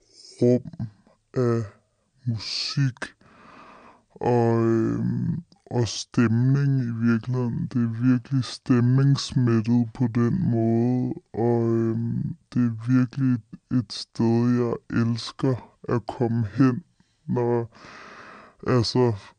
rum af musik. Og, øhm, og stemning i virkeligheden. Det er virkelig stemningsmættet på den måde, og øhm, det er virkelig et sted, jeg elsker at komme hen, når, altså,